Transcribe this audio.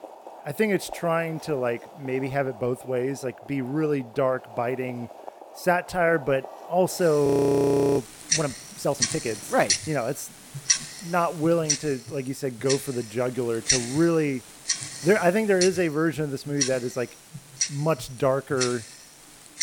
I think it's trying to like maybe have it both ways, like be really dark biting satire but also want to sell some tickets. Right. You know, it's not willing to like you said go for the jugular to really there I think there is a version of this movie that is like much darker